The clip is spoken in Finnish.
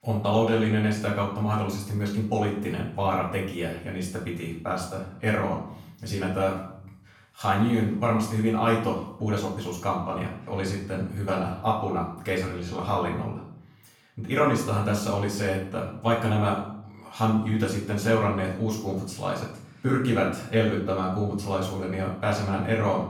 on taloudellinen ja sitä kautta mahdollisesti myöskin poliittinen vaaratekijä ja niistä piti päästä eroon. Ja siinä tämä Han Yun varmasti hyvin aito puhdasoppisuuskampanja oli sitten hyvänä apuna keisarillisella hallinnolla. Mutta ironistahan tässä oli se, että vaikka nämä Han Jyytä sitten seuranneet uuskunfutsalaiset pyrkivät elvyttämään kunfutsalaisuuden ja pääsemään eroon